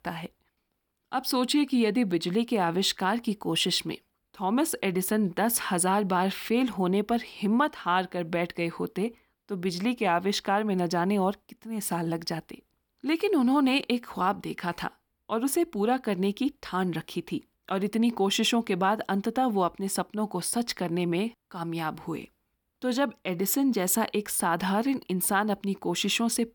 है अब सोचिए कि यदि बिजली के आविष्कार की कोशिश में थॉमस एडिसन दस हज़ार बार फेल होने पर हिम्मत हार कर बैठ गए होते तो बिजली के आविष्कार में न जाने और कितने साल लग जाते लेकिन उन्होंने एक ख्वाब देखा था और उसे पूरा करने की ठान रखी थी और इतनी कोशिशों के बाद अंततः वो अपने सपनों को सच करने में कामयाब हुए तो जब एडिसन जैसा एक साधारण इंसान अपनी कोशिशों से